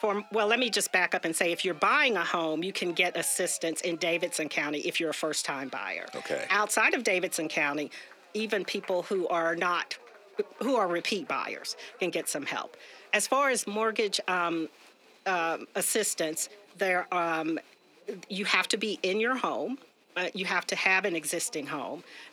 well, let me just back up and say, if you're buying a home, you can get assistance in Davidson County if you're a first-time buyer. Okay. Outside of Davidson County, even people who are not, who are repeat buyers, can get some help. As far as mortgage um, um, assistance, there, um, you have to be in your home. You have to have an existing home.